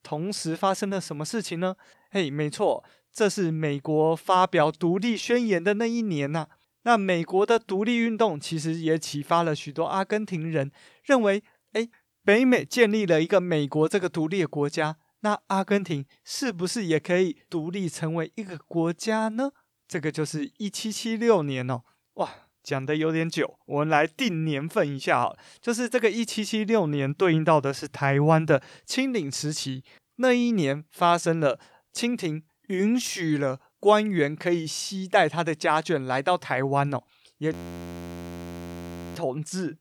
同时发生了什么事情呢？哎，没错，这是美国发表独立宣言的那一年呐、啊。那美国的独立运动其实也启发了许多阿根廷人，认为，哎，北美建立了一个美国这个独立的国家，那阿根廷是不是也可以独立成为一个国家呢？这个就是一七七六年哦，哇。讲的有点久，我们来定年份一下就是这个一七七六年对应到的是台湾的清领时期，那一年发生了清廷允许了官员可以携带他的家眷来到台湾哦，也统治